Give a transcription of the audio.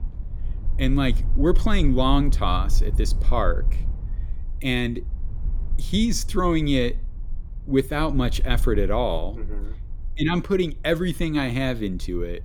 And like we're playing long toss at this park and he's throwing it without much effort at all. Mm-hmm. And I'm putting everything I have into it